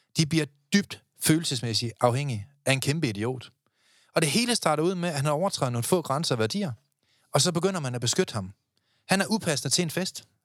de bliver dybt følelsesmæssigt afhængige af en kæmpe idiot. Og det hele starter ud med, at han overtræder nogle få grænser og værdier, og så begynder man at beskytte ham. Han er udpasset til en fest,